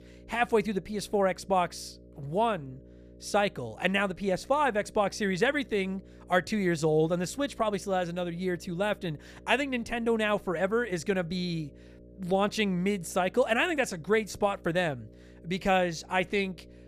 halfway through the ps4 xbox one cycle and now the ps5 xbox series everything are two years old and the switch probably still has another year or two left and i think nintendo now forever is going to be launching mid-cycle and i think that's a great spot for them because i think